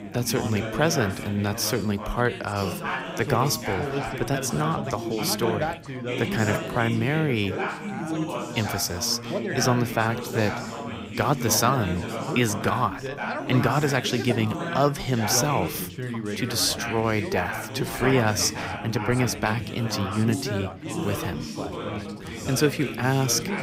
that's certainly present and that's certainly part of the gospel. But that's not the whole story. The kind of primary. Emphasis is on the fact that God the Son is God, and God is actually giving of Himself to destroy death, to free us, and to bring us back into unity with Him. And so, if you ask